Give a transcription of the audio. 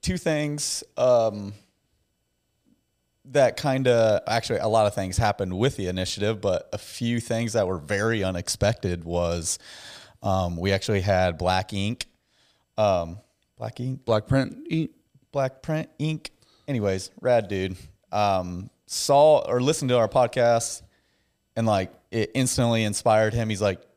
two things um that kind of actually a lot of things happened with the initiative but a few things that were very unexpected was um, we actually had black ink um black ink black print, ink. Black, print ink. black print ink anyways rad dude um saw or listened to our podcast and like it instantly inspired him he's like